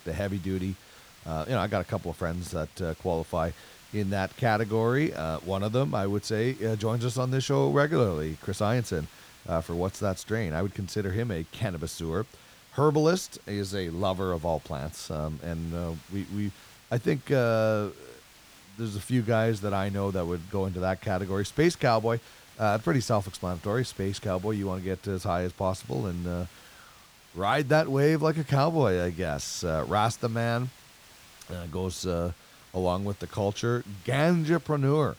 the heavy duty. Uh, you know, I got a couple of friends that uh, qualify in that category. Uh, one of them, I would say, uh, joins us on this show regularly, Chris Ianson, uh, for what's that strain? I would consider him a cannabis sewer. Herbalist he is a lover of all plants, um, and uh, we, we I think uh, there's a few guys that I know that would go into that category. Space Cowboy. Uh, pretty self explanatory. Space cowboy, you want to get to as high as possible and uh, ride that wave like a cowboy, I guess. Uh, Rasta man uh, goes uh, along with the culture. Ganjapreneur, uh